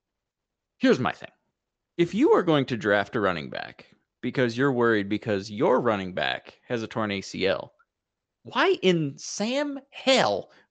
Here's my thing if you are going to draft a running back because you're worried because your running back has a torn ACL. Why in Sam Hell